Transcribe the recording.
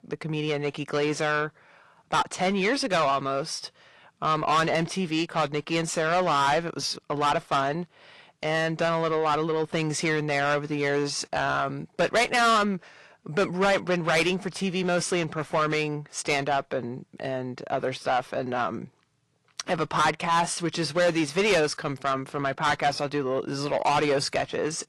the comedian Nikki Glazer about 10 years ago almost um, on MTV called Nikki and Sarah Live. It was a lot of fun. And done a little, a lot of little things here and there over the years. Um, but right now I've been writing for TV mostly and performing stand up and and other stuff. And um, I have a podcast, which is where these videos come from. For my podcast, I'll do little, these little audio sketches,